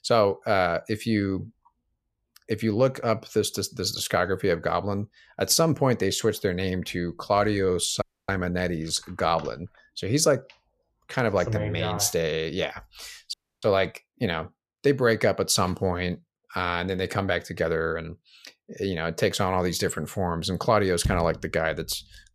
so uh, if you if you look up this, this this discography of goblin at some point they switched their name to claudio simonetti's goblin so he's like Kind of like so the mainstay. I. Yeah. So, like, you know, they break up at some point uh, and then they come back together and, you know, it takes on all these different forms. And Claudio's kind of like the guy that's